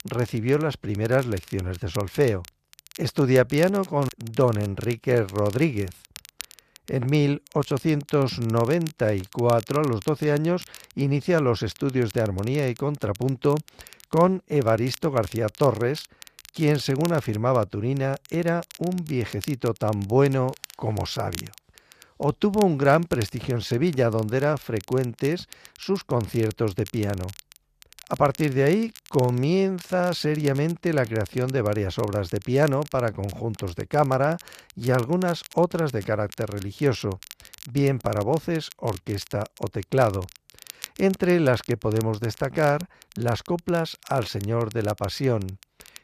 recibió las primeras lecciones de solfeo. Estudia piano con don Enrique Rodríguez. En 1894, a los 12 años, inicia los estudios de armonía y contrapunto con Evaristo García Torres, quien, según afirmaba Turina, era un viejecito tan bueno como sabio. Obtuvo un gran prestigio en Sevilla, donde eran frecuentes sus conciertos de piano. A partir de ahí comienza seriamente la creación de varias obras de piano para conjuntos de cámara y algunas otras de carácter religioso, bien para voces, orquesta o teclado, entre las que podemos destacar las coplas Al Señor de la Pasión,